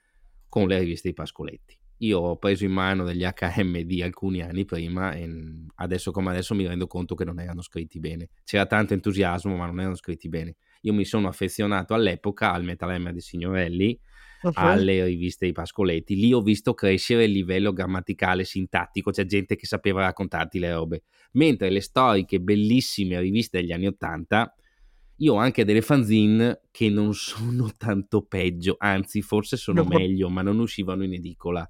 con le riviste dei Pascoletti. Io ho preso in mano degli HM di alcuni anni prima e adesso come adesso mi rendo conto che non erano scritti bene. C'era tanto entusiasmo ma non erano scritti bene. Io mi sono affezionato all'epoca al Metal M dei Signorelli, okay. alle riviste dei Pascoletti. Lì ho visto crescere il livello grammaticale, sintattico, c'è cioè gente che sapeva raccontarti le robe. Mentre le storiche, bellissime riviste degli anni Ottanta... Io ho anche delle fanzine che non sono tanto peggio, anzi forse sono meglio, ma non uscivano in edicola.